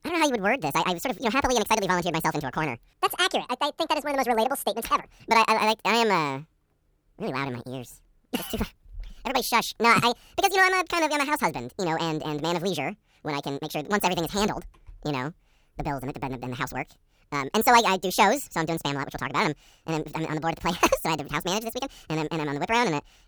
I don't know how you would word this. I've I sort of, you know, happily and excitedly volunteered myself into a corner. That's accurate. I, th- I think that is one of the most relatable statements ever. but I I, I like I am uh, really loud in my ears. It's too loud. Everybody shush. No, I, I because you know I'm a kind of I'm a house husband, you know, and and man of leisure when I can make sure that once everything is handled, you know. The bills and the bed and the, and the housework, um, and so I, I do shows. So I'm doing spam a lot, which we'll talk about. And I'm, and I'm, I'm on the board at the playhouse. So I had to house manage this weekend, and I'm and I'm on the whip around, and